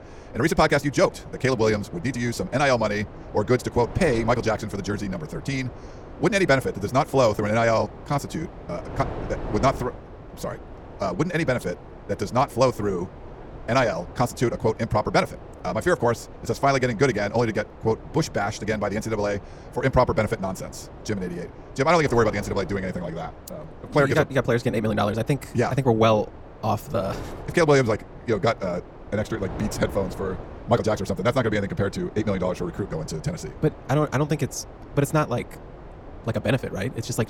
In a recent podcast, you joked that Caleb Williams would need to use some nil money or goods to quote pay Michael Jackson for the jersey number thirteen. Wouldn't any benefit that does not flow through an nil constitute uh, con- that would not thro- Sorry, uh, wouldn't any benefit that does not flow through nil constitute a quote improper benefit? Uh, my fear of course is us finally getting good again only to get quote bush bashed again by the ncaa for improper benefit nonsense jim in 88 jim i don't think you have to worry about the ncaa doing anything like that um, if player you, gives got, up, you got players getting $8 million I think, yeah. I think we're well off the if caleb williams like you know got uh, an extra like beats headphones for michael jackson or something that's not going to be anything compared to $8 million for a recruit going to tennessee but I don't. I don't think it's, but it's not like, like a benefit, right? It's just like